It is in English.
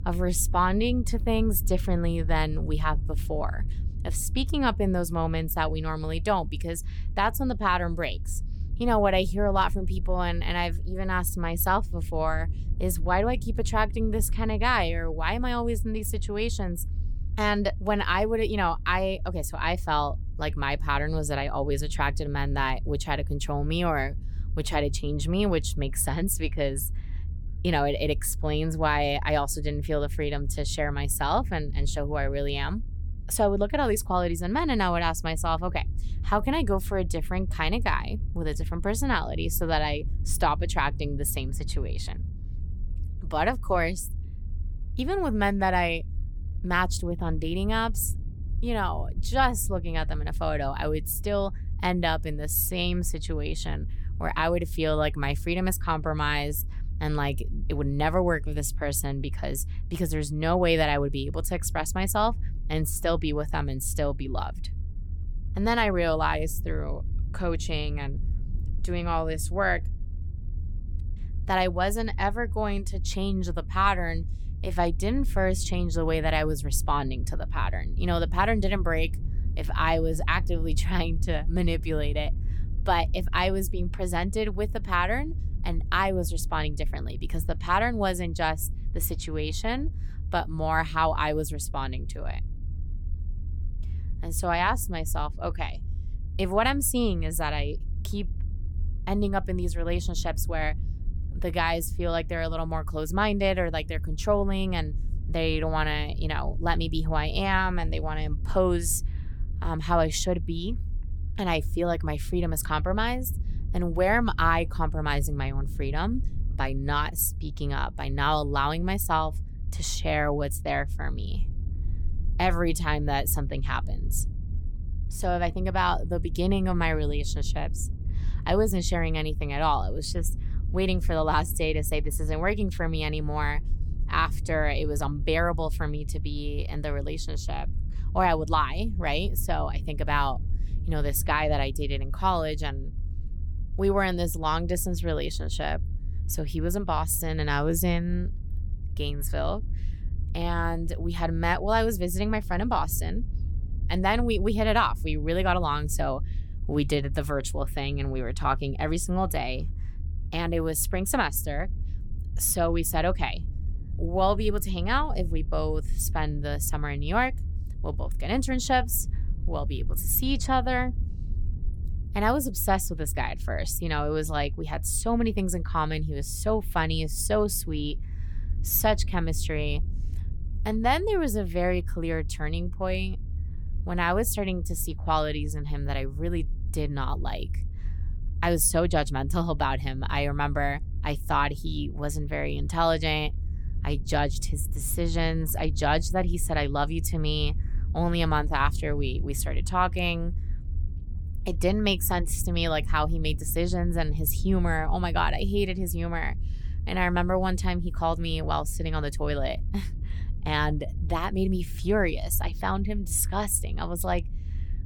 of responding to things differently than we have before, of speaking up in those moments that we normally don't, because that's when the pattern breaks. You know, what I hear a lot from people, and, and I've even asked myself before, is why do I keep attracting this kind of guy or why am I always in these situations? And when I would, you know, I, okay, so I felt like my pattern was that I always attracted men that would try to control me or would try to change me, which makes sense because, you know, it, it explains why I also didn't feel the freedom to share myself and, and show who I really am. So I would look at all these qualities in men and I would ask myself, okay, how can I go for a different kind of guy with a different personality so that I stop attracting the same situation? But of course, even with men that I, matched with on dating apps you know just looking at them in a photo i would still end up in the same situation where i would feel like my freedom is compromised and like it would never work with this person because because there's no way that i would be able to express myself and still be with them and still be loved and then i realized through coaching and doing all this work that i wasn't ever going to change the pattern if I didn't first change the way that I was responding to the pattern, you know, the pattern didn't break if I was actively trying to manipulate it, but if I was being presented with a pattern and I was responding differently because the pattern wasn't just the situation, but more how I was responding to it. And so I asked myself, okay, if what I'm seeing is that I keep ending up in these relationships where the guys feel like they're a little more closed minded or like they're controlling and they don't want to, you know, let me be who I am and they want to impose um, how I should be. And I feel like my freedom is compromised. Then, where am I compromising my own freedom? By not speaking up, by not allowing myself to share what's there for me every time that something happens. So, if I think about the beginning of my relationships, I wasn't sharing anything at all. It was just, waiting for the last day to say this isn't working for me anymore after it was unbearable for me to be in the relationship or i would lie right so i think about you know this guy that i dated in college and we were in this long distance relationship so he was in boston and i was in gainesville and we had met while well, i was visiting my friend in boston and then we, we hit it off we really got along so we did the virtual thing and we were talking every single day and it was spring semester. So we said, okay, we'll be able to hang out if we both spend the summer in New York. We'll both get internships. We'll be able to see each other. And I was obsessed with this guy at first. You know, it was like we had so many things in common. He was so funny, so sweet, such chemistry. And then there was a very clear turning point when I was starting to see qualities in him that I really did not like. I was so judgmental about him. I remember I thought he wasn't very intelligent. I judged his decisions. I judged that he said, I love you to me only a month after we, we started talking. It didn't make sense to me, like how he made decisions and his humor. Oh my God, I hated his humor. And I remember one time he called me while sitting on the toilet, and that made me furious. I found him disgusting. I was like,